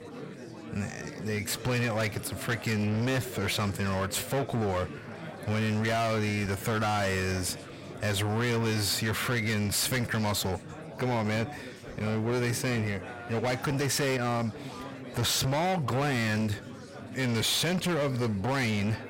They explain it like it's a freaking myth or something, or it's folklore, when in reality the third eye is as real as your friggin' sphincter muscle. Come on, man! You know what are they saying here? You know why couldn't they say, um, "The small gland in the center of the brain